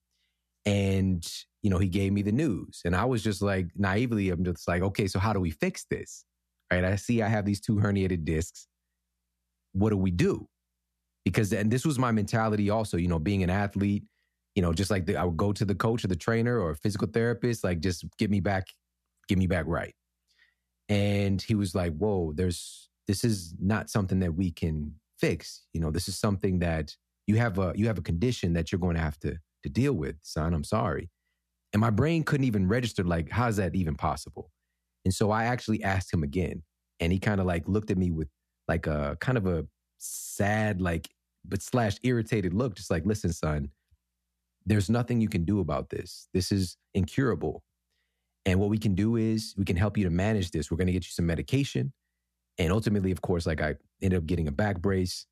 and you know, he gave me the news and I was just like naively, I'm just like, okay, so how do we fix this? Right? I see I have these two herniated discs. What do we do? Because, and this was my mentality also, you know, being an athlete, you know, just like the, I would go to the coach or the trainer or a physical therapist, like, just get me back, get me back right. And he was like, whoa, there's, this is not something that we can fix. You know, this is something that you have a, you have a condition that you're going to have to, to deal with, son. I'm sorry and my brain couldn't even register like how's that even possible and so i actually asked him again and he kind of like looked at me with like a kind of a sad like but slash irritated look just like listen son there's nothing you can do about this this is incurable and what we can do is we can help you to manage this we're going to get you some medication and ultimately of course like i ended up getting a back brace